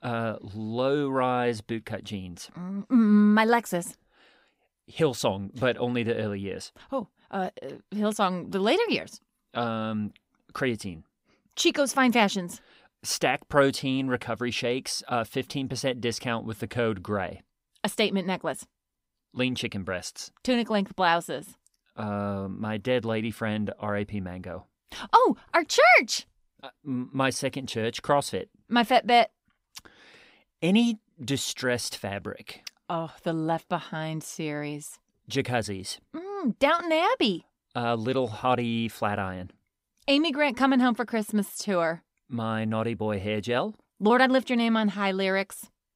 Uh, low-rise bootcut jeans. My Lexus. Hillsong, but only the early years. Oh, uh, Hillsong, the later years. Um, creatine. Chico's Fine Fashions. Stack Protein Recovery Shakes, uh, 15% discount with the code GRAY. A statement necklace. Lean chicken breasts. Tunic-length blouses. Uh, my dead lady friend, R.A.P. Mango. Oh, our church! Uh, my second church, CrossFit. My fat bet. Any distressed fabric. Oh, the Left Behind series. Jacuzzies. Mmm, Downton Abbey. A little hottie Flatiron. Amy Grant coming home for Christmas tour. My naughty boy hair gel. Lord, I'd lift your name on high lyrics.